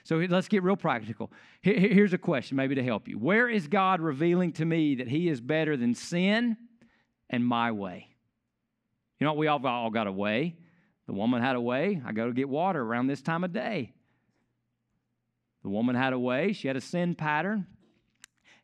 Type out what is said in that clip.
So, let's get real practical. Here's a question, maybe to help you Where is God revealing to me that He is better than sin and my way? You know, we all got a way. The woman had a way. I go to get water around this time of day. The woman had a way. She had a sin pattern.